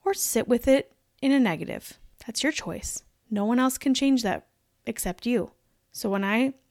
or sit with it in a negative. That's your choice. No one else can change that except you. So when I